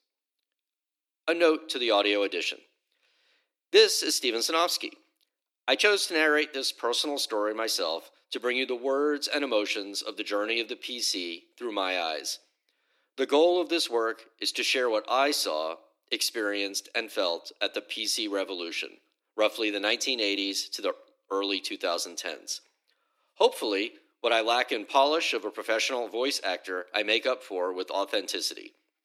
A note to the audio edition. This is Steven Sanofsky. I chose to narrate this personal story myself to bring you the words and emotions of the journey of the PC through my eyes. The goal of this work is to share what I saw, experienced, and felt at the PC Revolution roughly the 1980s to the early 2010s. Hopefully, what I lack in polish of a professional voice actor, I make up for with authenticity.